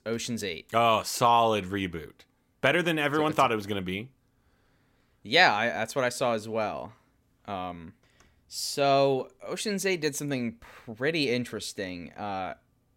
Ocean's Eight. Oh, solid reboot. Better than everyone thought it was going to be. Yeah, I, that's what I saw as well. Um, so, Ocean's Eight did something pretty interesting.